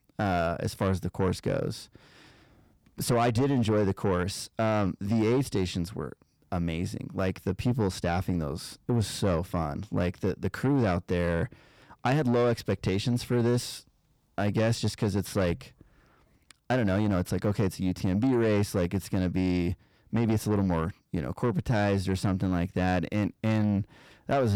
uh, as far as the course goes. So I did enjoy the course. Um, the aid stations were amazing. Like the people staffing those, it was so fun. Like the, the crew out there, I had low expectations for this, I guess, just cause it's like, I don't know, you know, it's like, okay, it's a UTMB race. Like it's going to be, maybe it's a little more, you know, corporatized or something like that. And, and, that was